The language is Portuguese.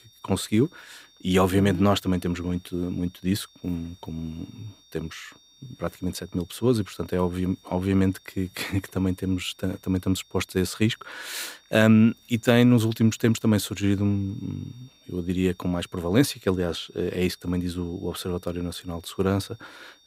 conseguiu. E obviamente nós também temos muito, muito disso, como, como temos praticamente 7 mil pessoas e portanto é obvi- obviamente que, que, que também temos tam- também estamos expostos a esse risco um, e tem nos últimos tempos também surgido um, eu diria com mais prevalência que aliás é isso que também diz o observatório nacional de segurança